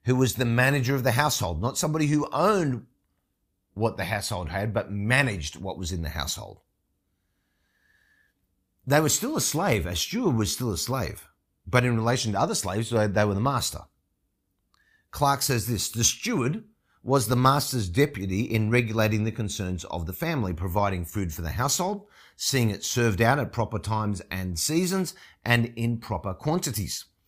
who was the manager of the household, not somebody who owned what the household had, but managed what was in the household. They were still a slave, a steward was still a slave, but in relation to other slaves, they were the master. Clark says this the steward was the master's deputy in regulating the concerns of the family, providing food for the household, seeing it served out at proper times and seasons and in proper quantities.